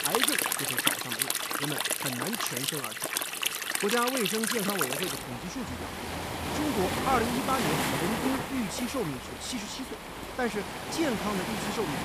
癌症就会找上门来，人们很难全身而退。国家卫生健康委员会的统计数据表明，中国二零一八年人均预期寿命是七十七岁，但是健康的预期寿命